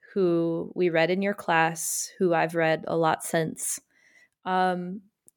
who we read in your class, who I've read a lot since. Um,